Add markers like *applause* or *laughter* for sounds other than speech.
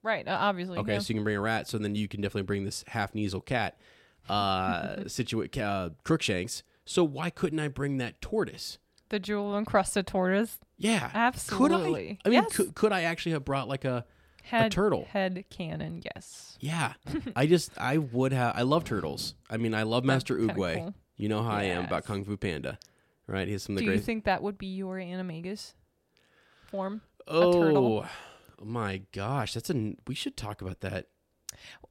right uh, obviously okay yeah. so you can bring a rat so then you can definitely bring this half-neasel cat uh *laughs* situate uh crookshanks so why couldn't i bring that tortoise the jewel encrusted tortoise yeah absolutely could I? I mean yes. could, could i actually have brought like a Head, a turtle head cannon, yes. Yeah, *laughs* I just I would have. I love turtles. I mean, I love Master Uguay. Kind of cool. You know how yes. I am about Kung Fu Panda, right? He's some. Of the Do cra- you think that would be your animagus form? Oh, a oh my gosh, that's a. We should talk about that.